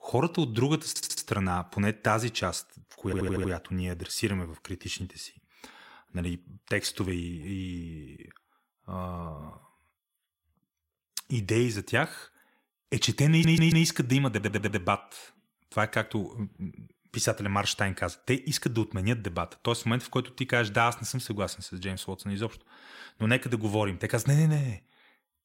Хората от другата страна, поне тази част, в която ние адресираме в критичните си нали, текстове и... и а идеи за тях е, че те не искат да има дебат. Това е както писателя Марштайн каза. Те искат да отменят дебата. Тоест, в момента, в който ти кажеш, да, аз не съм съгласен с Джеймс Уотсън изобщо. Но нека да говорим. Те казват, не, не, не,